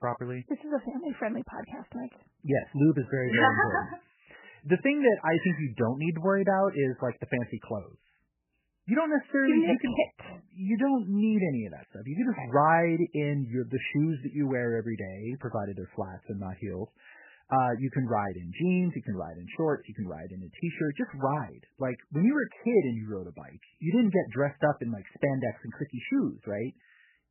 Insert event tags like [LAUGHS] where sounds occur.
properly. This is a family friendly podcast, Mike. Yes, lube is very very [LAUGHS] important. The thing that I think you don't need to worry about is like the fancy clothes. You don't necessarily you, need you can. A kit. You don't need any of that stuff. You can just okay. ride in your the shoes that you wear every day, provided they're flats and not heels. Uh, you can ride in jeans. You can ride in shorts. You can ride in a t-shirt. Just ride like when you were a kid and you rode a bike. You didn't get dressed up in like spandex and clicky shoes, right?